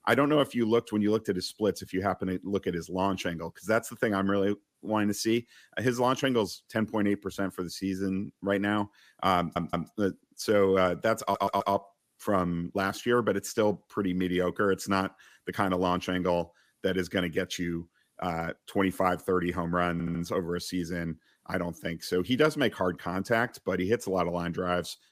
i don't know if you looked when you looked at his splits if you happen to look at his launch angle because that's the thing i'm really wanting to see his launch angle is 10.8% for the season right now um, so uh, that's up from last year but it's still pretty mediocre it's not the kind of launch angle that is going to get you 25-30 uh, home runs over a season I don't think so. He does make hard contact, but he hits a lot of line drives,